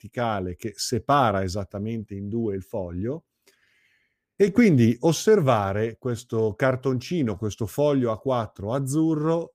che separa esattamente in due il foglio. E quindi osservare questo cartoncino, questo foglio A4 azzurro